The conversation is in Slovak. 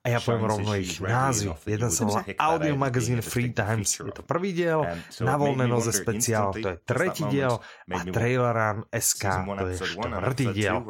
a ja poviem rovno ich názvy. Jeden Mze? sa volá Audio magazín Free Times, je to prvý diel, Na voľné noze speciál, to je tretí diel a Trailer SK, to je štvrtý diel.